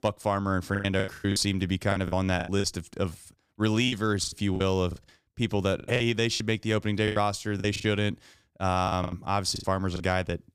Buck Farmer and Fernando Cruz seem to be kind of on that list of of relievers, if you will, of people that hey they should make the opening day roster, they shouldn't. Um, obviously, Farmer's a guy that